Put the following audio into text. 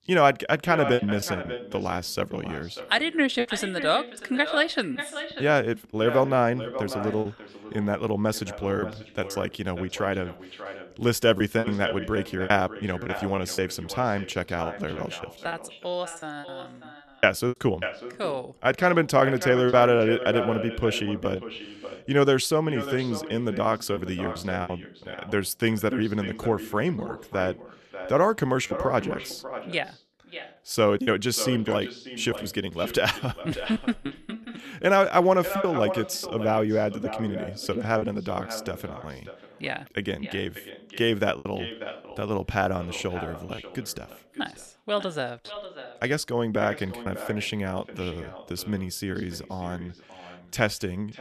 you know, I'd, I'd kind of been missing the last several years. I didn't know shift was in the docs. Congratulations. Yeah. Laravel 9, there's a little... In that little message blurb, that's like you know we try to list everything that would break your app, you know. But if you want to save some time, check out Laravel Shift. That's awesome. Yeah, so it's cool. Cool. I'd kind of been talking to Taylor about it. I didn't want to be pushy, but you know, there's so many things in the docs over the years now. There's things that are even in the core framework that that are commercial projects. Yeah. So you know, it just seemed like shift was getting left out and i, I want to feel like it's a value add to the community so to have it in the docs definitely yeah again gave gave that little that little pat on the shoulder of like good stuff nice well deserved. i guess going back and kind of finishing out the this mini series on testing